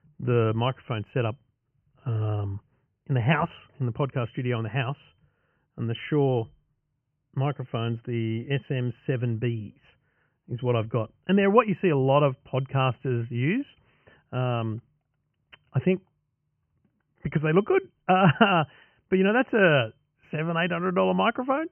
the microphone setup um, in the house, in the podcast studio in the house, and the Shure microphones, the SM7Bs is what I've got. And they're what you see a lot of podcasters use. Um, I think... Because they look good, uh, but you know that's a seven eight hundred dollar